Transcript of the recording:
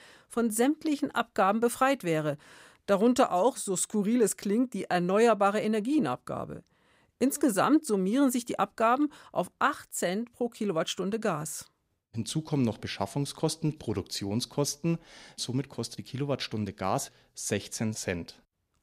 von sämtlichen Abgaben befreit wäre. Darunter auch, so skurril es klingt, die erneuerbare Energienabgabe. Insgesamt summieren sich die Abgaben auf 8 Cent pro Kilowattstunde Gas. Hinzu kommen noch Beschaffungskosten, Produktionskosten. Somit kostet die Kilowattstunde Gas 16 Cent.